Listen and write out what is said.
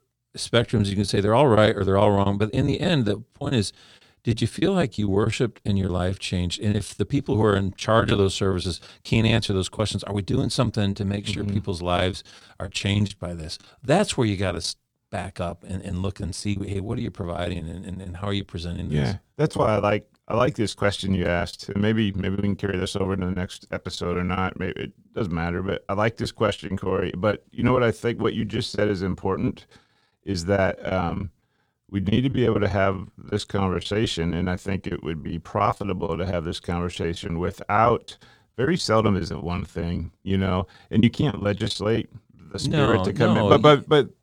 spectrums you can say they're all right or they're all wrong but in the end the point is did you feel like you worshiped and your life changed and if the people who are in charge of those services can't answer those questions are we doing something to make mm-hmm. sure people's lives are changed by this that's where you got to back up and, and look and see hey what are you providing and, and, and how are you presenting this yeah. that's why i like I like this question you asked, and maybe maybe we can carry this over to the next episode or not. Maybe it doesn't matter, but I like this question, Corey. But you know what I think? What you just said is important. Is that um, we need to be able to have this conversation, and I think it would be profitable to have this conversation without. Very seldom is it one thing, you know, and you can't legislate. The spirit no, to come no. in, but but but